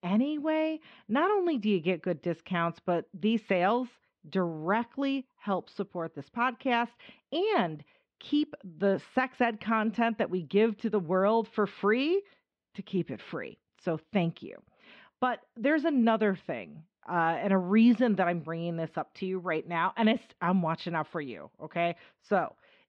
anyway, not only do you get good discounts, but these sales directly help support this podcast and keep the sex ed content that we give to the world for free to keep it free. So, thank you. But there's another thing uh, and a reason that I'm bringing this up to you right now. And it's, I'm watching out for you. Okay. So